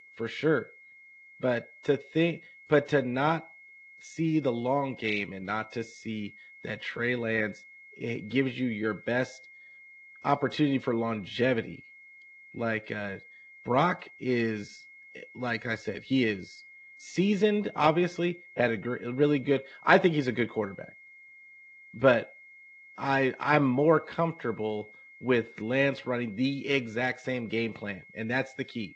for sure. But to think, but to not see the long game and not to see that Trey Lance it gives you your best opportunity for longevity. Like uh, Brock is, like I said, he is seasoned obviously had a gr- really good i think he's a good quarterback but i i'm more comfortable with lance running the exact same game plan and that's the key